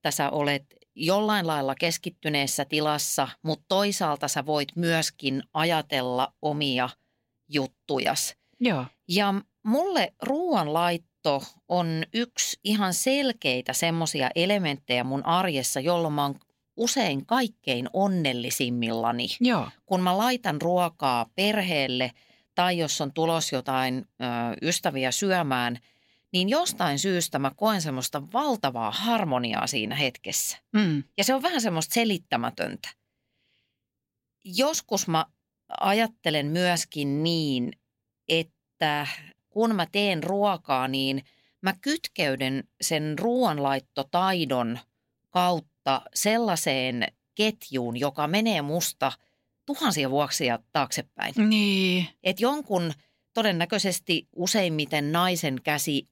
sä olet jollain lailla keskittyneessä tilassa, mutta toisaalta sä voit myöskin ajatella omia juttuja. Ja mulle ruuanlaitto on yksi ihan selkeitä semmoisia elementtejä mun arjessa, jolloin mä oon usein kaikkein onnellisimmillani. Joo. Kun mä laitan ruokaa perheelle tai jos on tulos jotain ö, ystäviä syömään, niin jostain syystä mä koen semmoista valtavaa harmoniaa siinä hetkessä. Mm. Ja se on vähän semmoista selittämätöntä. Joskus mä ajattelen myöskin niin, että kun mä teen ruokaa, niin mä kytkeyden sen ruoanlaittotaidon kautta sellaiseen ketjuun, joka menee musta tuhansia vuoksia taaksepäin. Niin. Että jonkun... Todennäköisesti useimmiten naisen käsi